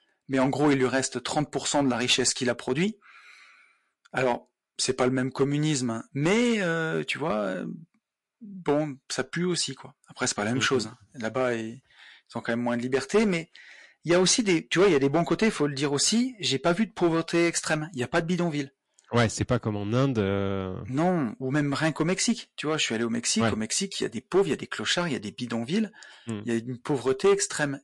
mais en gros, il lui reste 30% de la richesse qu'il a produit, alors, c'est pas le même communisme, hein. mais euh, tu vois, bon, ça pue aussi. quoi. Après, c'est pas la même mmh. chose. Hein. Là-bas, ils ont quand même moins de liberté, mais il y a aussi des... Tu vois, y a des bons côtés, faut le dire aussi. J'ai pas vu de pauvreté extrême, il n'y a pas de bidonville ouais c'est pas comme en Inde euh... non ou même rien qu'au Mexique tu vois je suis allé au Mexique ouais. au Mexique il y a des pauvres il y a des clochards il y a des bidonvilles mm. il y a une pauvreté extrême